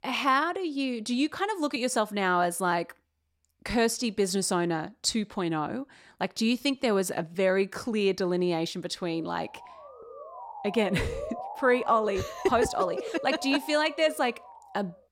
how do you do you kind of look at yourself now as like Kirsty business owner 2.0 like do you think there was a very clear delineation between like again pre- oli post oli like do you feel like there's like